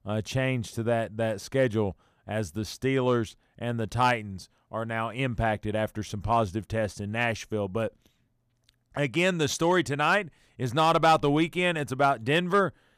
uh, change to that, that schedule as the Steelers and the Titans are now impacted after some positive tests in Nashville, but. Again, the story tonight is not about the weekend. It's about Denver